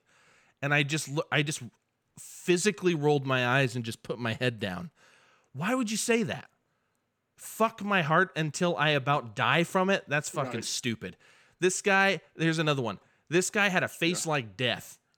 And I just, look, I just physically rolled my eyes and just put my head down. Why would you say that? Fuck my heart until I about die from it? That's fucking nice. stupid. This guy, there's another one. This guy had a face yeah. like death,